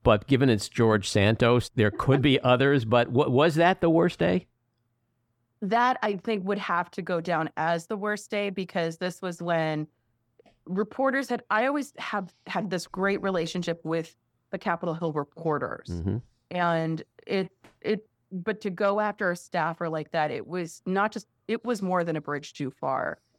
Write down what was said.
But given it's George Santos, there could be others. But w- was that the worst day? That I think would have to go down as the worst day because this was when reporters had. I always have had this great relationship with the Capitol Hill reporters, mm-hmm. and it it. But to go after a staffer like that, it was not just. It was more than a bridge too far,